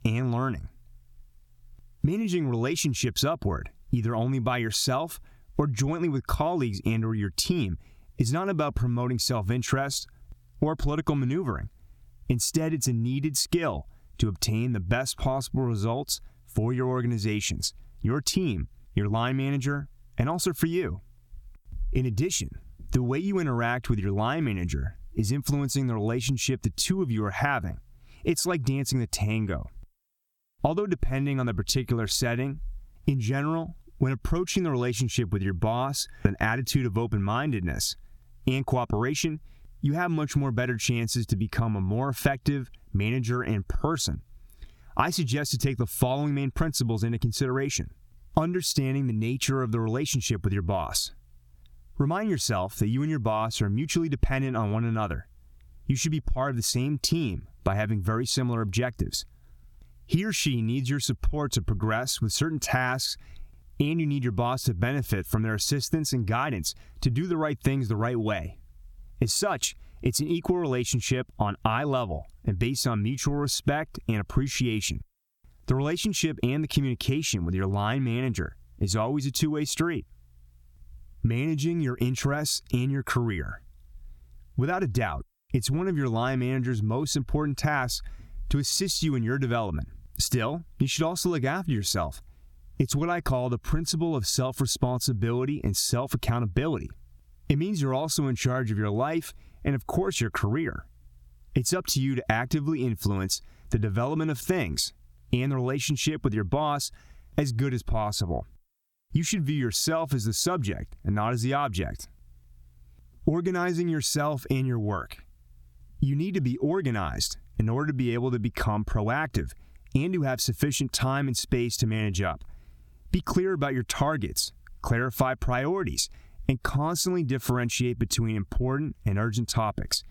and learning managing relationships upward either only by yourself or jointly with colleagues and or your team is not about promoting self interest or political maneuvering instead it's a needed skill to obtain the best possible results for your organizations your team your line manager and also for you in addition the way you interact with your line manager is influencing the relationship the two of you are having. It's like dancing the tango. Although depending on the particular setting, in general, when approaching the relationship with your boss with an attitude of open-mindedness and cooperation, you have much more better chances to become a more effective manager and person. I suggest to take the following main principles into consideration. Understanding the nature of the relationship with your boss. Remind yourself that you and your boss are mutually dependent on one another. You should be part of the same team by having very similar objectives. He or she needs your support to progress with certain tasks, and you need your boss to benefit from their assistance and guidance to do the right things the right way. As such, it's an equal relationship on eye level and based on mutual respect and appreciation. The relationship and the communication with your line manager is always a two way street. Managing Your Interests and Your Career Without a doubt, it's one of your line manager's most important tasks to assist you in your development. Still, you should also look after yourself. It's what I call the principle of self responsibility and self accountability. It means you're also in charge of your life and, of course, your career. It's up to you to actively influence the development of things and the relationship with your boss as good as possible. You should view yourself as the subject. And not as the object. Organizing yourself and your work. You need to be organized in order to be able to become proactive and to have sufficient time and space to manage up. Be clear about your targets, clarify priorities, and constantly differentiate between important and urgent topics.